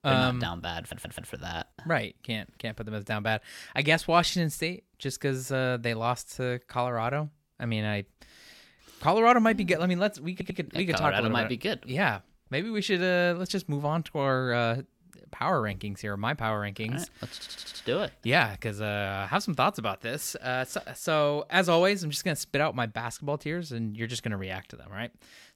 They're um, not down bad for that. Right. Can't can't put them as down bad. I guess Washington State just cuz uh, they lost to Colorado. I mean, I Colorado might be good. I mean, let's, we could, we yeah, could Colorado talk a little about it. Colorado might be good. Yeah. Maybe we should, uh, let's just move on to our uh, power rankings here, my power rankings. Right, let's do it. Yeah. Cause I uh, have some thoughts about this. Uh, so, so as always, I'm just going to spit out my basketball tiers and you're just going to react to them. Right.